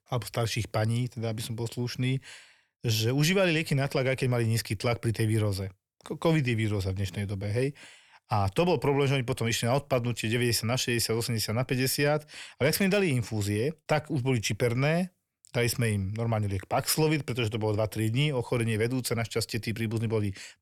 alebo starších paní, teda aby som bol slušný, že užívali lieky na tlak, aj keď mali nízky tlak pri tej výroze. COVID je výroza v dnešnej dobe, hej. A to bol problém, že oni potom išli na odpadnutie 90 na 60, 80 na 50. A keď sme im dali infúzie, tak už boli čiperné, dali sme im normálne liek Paxlovit, pretože to bolo 2-3 dní, ochorenie vedúce, našťastie tí príbuzní boli